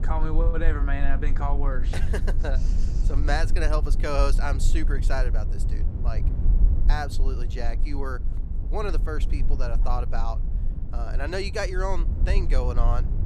call me whatever man I've been called worse so Matt's gonna help us co-host I'm super excited about this dude like absolutely Jack you were one of the first people that I thought about uh, and I know you got your own thing going on uh,